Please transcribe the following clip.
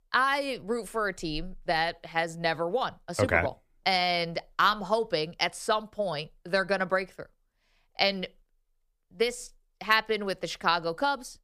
I root for a team that has never won a Super okay. Bowl, and I'm hoping at some point they're going to break through. And this happened with the Chicago Cubs,